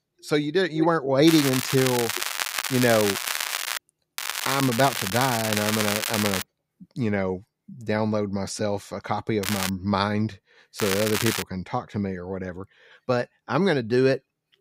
so you didn't you weren't waiting until you know i'm about to die and i'm gonna i'm gonna you know download myself a copy of my mind so that other people can talk to me or whatever but i'm gonna do it